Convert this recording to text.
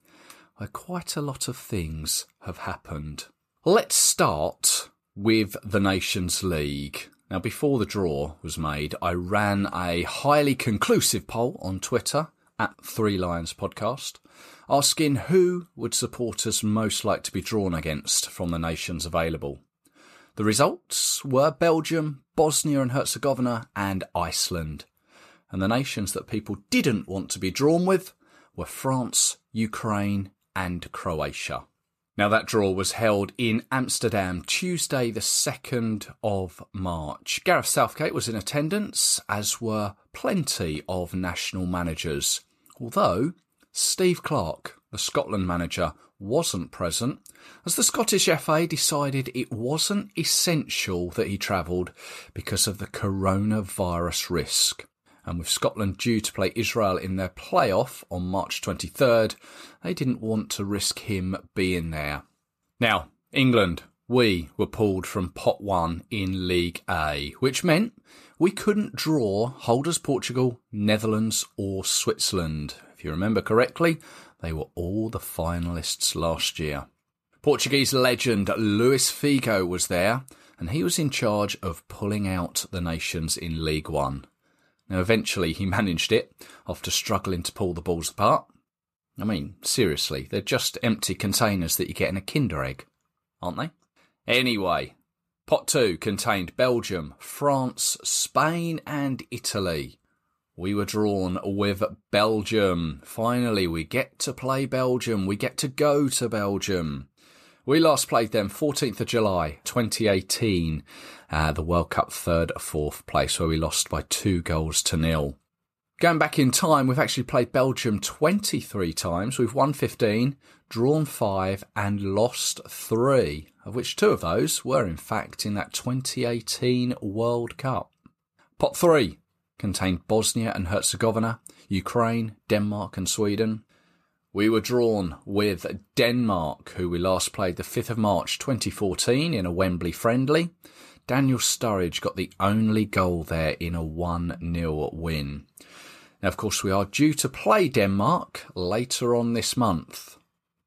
where quite a lot of things have happened. Let's start with the Nations League. Now, before the draw was made, I ran a highly conclusive poll on Twitter at Three Lions podcast, asking who would supporters most like to be drawn against from the nations available. The results were Belgium, Bosnia and Herzegovina and Iceland. And the nations that people didn't want to be drawn with were France, Ukraine and Croatia. Now that draw was held in Amsterdam, Tuesday the 2nd of March. Gareth Southgate was in attendance, as were plenty of national managers. Although Steve Clark, the Scotland manager, wasn't present, as the Scottish FA decided it wasn't essential that he travelled because of the coronavirus risk. And with Scotland due to play Israel in their playoff on March 23rd, they didn't want to risk him being there. Now, England, we were pulled from pot one in League A, which meant we couldn't draw holders Portugal, Netherlands or Switzerland. If you remember correctly, they were all the finalists last year. Portuguese legend Luis Figo was there, and he was in charge of pulling out the nations in League One now eventually he managed it after struggling to pull the balls apart i mean seriously they're just empty containers that you get in a kinder egg aren't they anyway pot 2 contained belgium france spain and italy we were drawn with belgium finally we get to play belgium we get to go to belgium we last played them 14th of july 2018 uh, the world cup third or fourth place where we lost by two goals to nil going back in time we've actually played belgium 23 times we've won 15 drawn 5 and lost 3 of which two of those were in fact in that 2018 world cup pot 3 contained bosnia and herzegovina ukraine denmark and sweden we were drawn with denmark who we last played the 5th of march 2014 in a wembley friendly daniel sturridge got the only goal there in a 1-0 win now of course we are due to play denmark later on this month